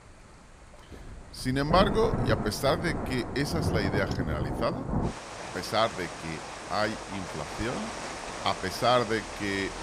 Sin embargo, y a pesar de que esa es la idea generalizada, a pesar de que hay inflación, a pesar de que